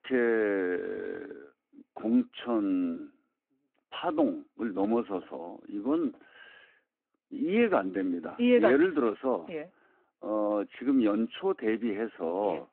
공천 파동을 넘어서서 이건 이해가 안 됩니다. 이해가 어서니어 이해가 안해서